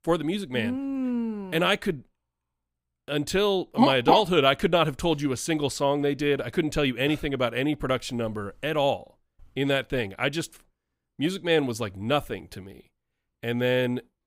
for the music man mm. and i could until my adulthood i could not have told you a single song they did i couldn't tell you anything about any production number at all in that thing i just music man was like nothing to me and then